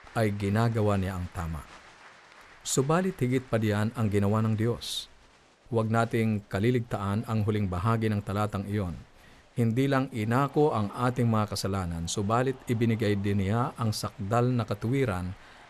ay ginagawa niya ang tama. Subalit higit pa diyan ang ginawa ng Diyos. Huwag nating kaliligtaan ang huling bahagi ng talatang iyon. Hindi lang inako ang ating mga kasalanan, subalit ibinigay din niya ang sakdal na katuwiran